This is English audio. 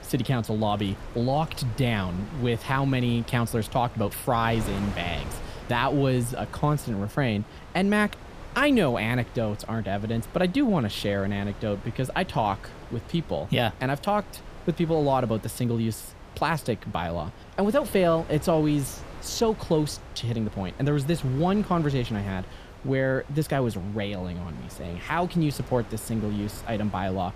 city council lobby locked down with how many councilors talked about fries in bags. That was a constant refrain. And Mac, I know anecdotes aren't evidence, but I do want to share an anecdote because I talk with people, yeah, and I've talked with people a lot about the single-use plastic bylaw, and without fail, it's always. So close to hitting the point. And there was this one conversation I had where this guy was railing on me saying, How can you support this single use item bylaw?